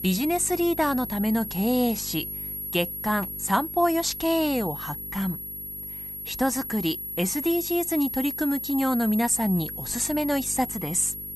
ビジネスリーダーのための経営し月間三方よし経営を発刊。人づくり、SDGs に取り組む企業の皆さんにおすすめの一冊です